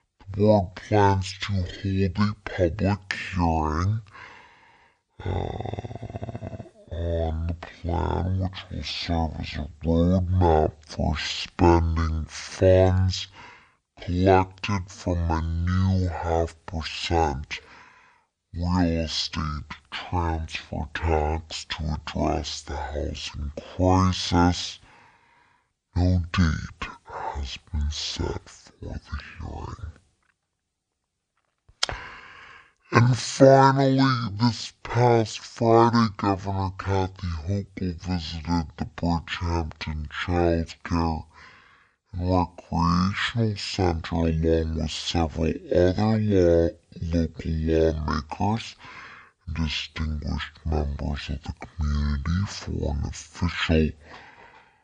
the board plans to hold a public hearing uh, on the plan, which will serve as a roadmap for spending funds collected from a new half percent real estate transfer tax to address the housing crisis. No date has been set for the hearing. And finally, this past Friday, Governor Kathy Hochul visited the Bridgehampton Childcare and Recreational Center, along with several other law- local lawmakers and distinguished members of the community, for an official.